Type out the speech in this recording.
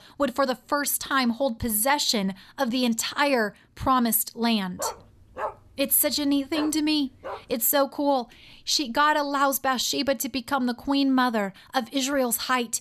would for the first time hold possession of the entire promised land. it's such a neat thing to me it's so cool she god allows bathsheba to become the queen mother of israel's height